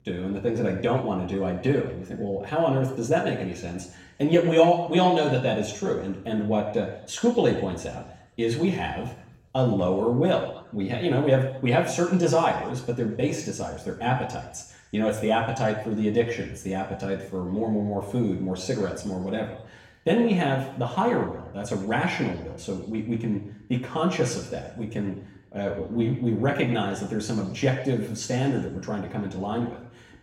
do, and the things that I don't want to do I do. And you think, well, how on earth does that make any sense? And yet we all we all know that that is true. And and what uh, Scupoli points out is we have a lower will. We have you know we have we have certain desires, but they're base desires, they're appetites. You know, it's the appetite for the addiction, it's the appetite for more, more, more food, more cigarettes, more whatever. Then we have the higher will. That's a rational will. So we we can be conscious of that. We can. Uh, we, we recognize that there's some objective standard that we're trying to come into line with.